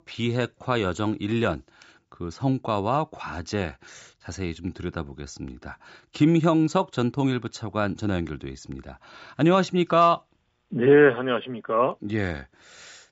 비핵화 여정 1년, 그 성과와 과제 자세히 좀 들여다보겠습니다. 김형석 전통일부 차관 전화연결되어 있습니다. 안녕하십니까? 네, 안녕하십니까? 예.